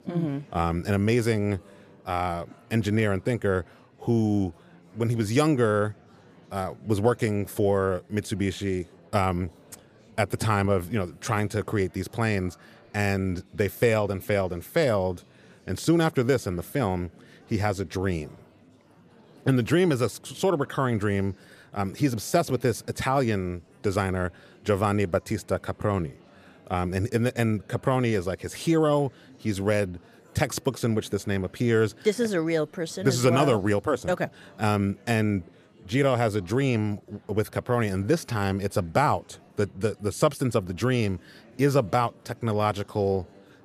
Um, an amazing uh, engineer and thinker who, when he was younger, uh, was working for Mitsubishi um, at the time of you know trying to create these planes, and they failed and failed and failed. And soon after this in the film, he has a dream. And the dream is a sort of recurring dream. Um, he's obsessed with this Italian designer, Giovanni Battista Caproni. Um, and, and, and Caproni is like his hero. He's read textbooks in which this name appears. This is a real person? This as is well? another real person. Okay. Um, and Giro has a dream with Caproni. And this time it's about the, the, the substance of the dream is about technological